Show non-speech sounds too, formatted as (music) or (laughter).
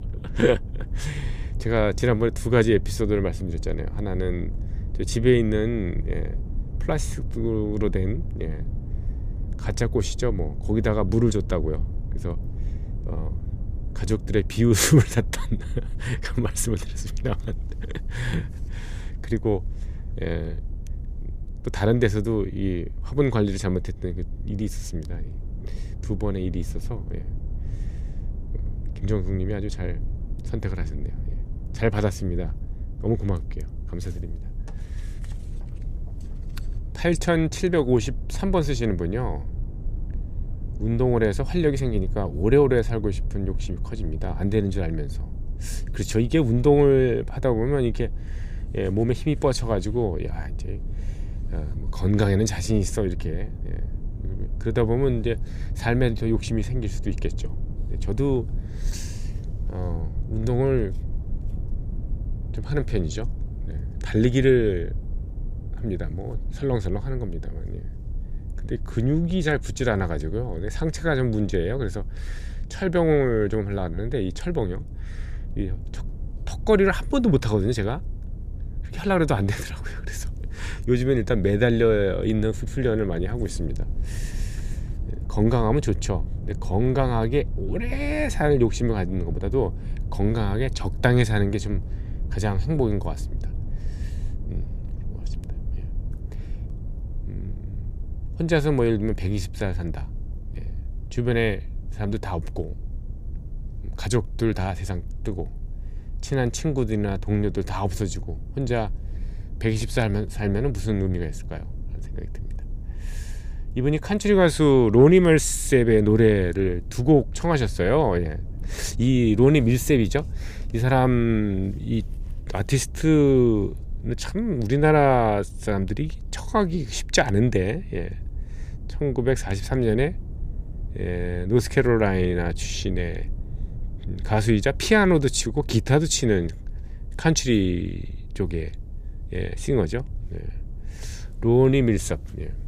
(laughs) 제가 지난번에 두 가지 에피소드를 말씀드렸잖아요. 하나는 저 집에 있는 예 플라스틱으로 된예 가짜 꽃이죠. 뭐 거기다가 물을 줬다고요. 그래서 어 가족들의 비웃음을 샀다는 (laughs) 말씀을 드렸습니다 (laughs) 그리고 예, 또 다른 데서도 이 화분 관리를 잘못했던 그 일이 있었습니다. 예. 두 번의 일이 있어서 예. 어 김정숙 님이 아주 잘 선택을 하셨네요. 예. 잘 받았습니다. 너무 고맙게요. 감사드립니다. 8753번 쓰시는 분요. 운동을 해서 활력이 생기니까 오래오래 살고 싶은 욕심이 커집니다. 안 되는 줄 알면서. 그렇죠. 이게 운동을 하다 보면 이렇게 예 몸에 힘이 뻗쳐가지고, 야, 이제, 야, 뭐 건강에는 자신 있어, 이렇게. 예, 그러다 보면, 이제, 삶에 더 욕심이 생길 수도 있겠죠. 네, 저도, 어, 운동을 좀 하는 편이죠. 네, 달리기를 합니다. 뭐, 설렁설렁 하는 겁니다. 만 예. 근데 근육이 잘붙질 않아가지고요. 네, 상체가 좀 문제예요. 그래서, 철봉을좀 하려고 하는데, 이 철봉이요. 이, 턱걸이를 한 번도 못 하거든요, 제가. 그렇게 하려고 해도 안 되더라고요. 그래서 요즘엔 일단 매달려 있는 훈련을 많이 하고 있습니다. 건강하면 좋죠. 근데 건강하게 오래 살 욕심을 가지는 것보다도 건강하게 적당히 사는 게좀 가장 행복인 것 같습니다. 음, 그런 습니다 예. 음, 혼자서 뭐 예를 들면 1 2 4살 산다. 예. 주변에 사람들 다 없고, 가족들 다 세상 뜨고, 친한 친구들이나 동료들 다 없어지고 혼자 124 살면 살면은 무슨 의미가 있을까요?라는 생각이 듭니다. 이분이 칸트리 가수 로니 밀셉의 노래를 두곡 청하셨어요. 예. 이 로니 밀셉이죠. 이 사람 이 아티스트는 참 우리나라 사람들이 척하기 쉽지 않은데 예. 1943년에 예, 노스캐롤라이나 출신의 가수이자 피아노도 치고 기타도 치는 컨츄리 쪽에, 예, 싱어죠. 네. 예. 로니 밀섭,